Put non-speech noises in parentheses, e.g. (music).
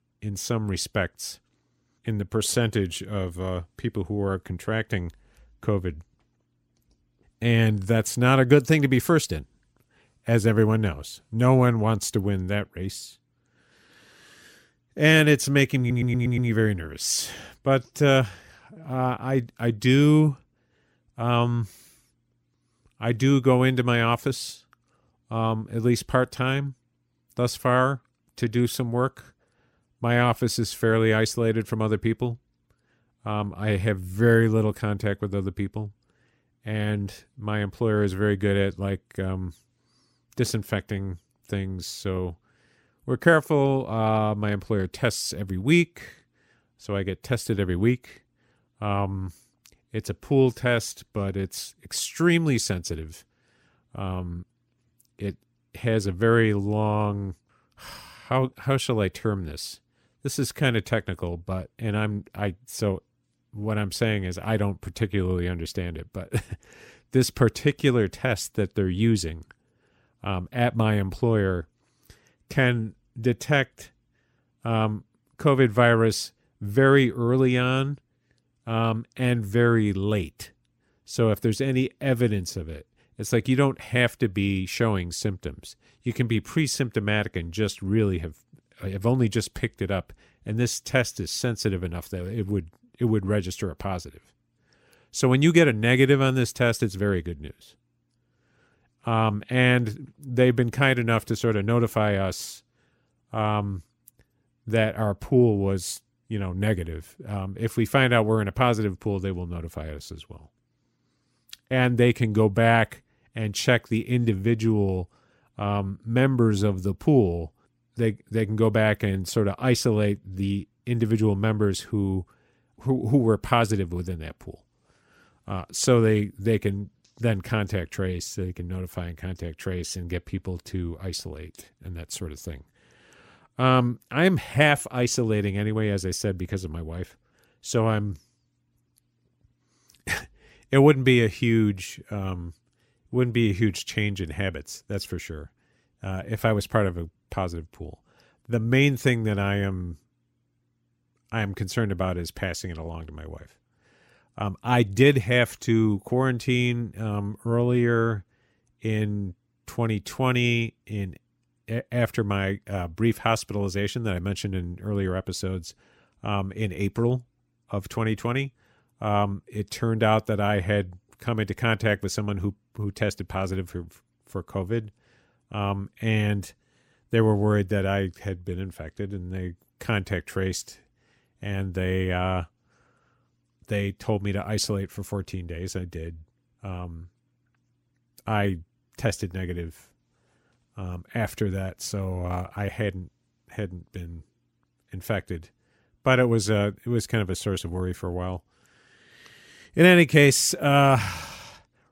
in some respects in the percentage of uh, people who are contracting COVID. And that's not a good thing to be first in, as everyone knows. No one wants to win that race. And it's making me very nervous. But. Uh, uh, I, I do um, I do go into my office, um, at least part time thus far, to do some work. My office is fairly isolated from other people. Um, I have very little contact with other people, and my employer is very good at like um, disinfecting things. So we're careful. Uh, my employer tests every week, so I get tested every week. Um it's a pool test, but it's extremely sensitive. Um it has a very long how how shall I term this? This is kind of technical, but and I'm I so what I'm saying is I don't particularly understand it, but (laughs) this particular test that they're using um at my employer can detect um COVID virus very early on. Um, and very late. So if there's any evidence of it, it's like you don't have to be showing symptoms. You can be pre-symptomatic and just really have have only just picked it up and this test is sensitive enough that it would it would register a positive. So when you get a negative on this test it's very good news. Um, and they've been kind enough to sort of notify us um, that our pool was, you know, negative. Um, if we find out we're in a positive pool, they will notify us as well. And they can go back and check the individual um, members of the pool. They, they can go back and sort of isolate the individual members who, who, who were positive within that pool. Uh, so they, they can then contact Trace. They can notify and contact Trace and get people to isolate and that sort of thing. Um I'm half isolating anyway as I said because of my wife. So I'm (laughs) it wouldn't be a huge um wouldn't be a huge change in habits that's for sure. Uh if I was part of a positive pool. The main thing that I am I am concerned about is passing it along to my wife. Um I did have to quarantine um earlier in 2020 in after my uh, brief hospitalization that I mentioned in earlier episodes um, in April of 2020, um, it turned out that I had come into contact with someone who, who tested positive for, for COVID. Um, and they were worried that I had been infected, and they contact traced and they, uh, they told me to isolate for 14 days. I did. Um, I tested negative. Um, after that, so uh, I hadn't hadn't been infected, but it was a it was kind of a source of worry for a while. In any case,